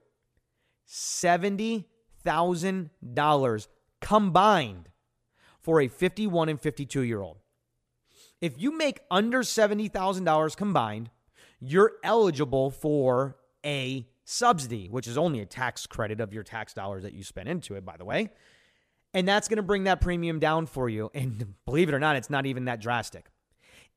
$70,000 combined for a 51 and 52 year old. If you make under $70,000 combined, you're eligible for a subsidy, which is only a tax credit of your tax dollars that you spent into it, by the way. And that's gonna bring that premium down for you. And believe it or not, it's not even that drastic.